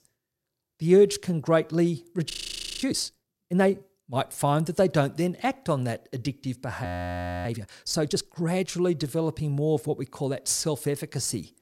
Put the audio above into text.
the urge can greatly reduce and they might find that they don't then act on that addictive behaviour so just gradually developing more of what we call that self-efficacy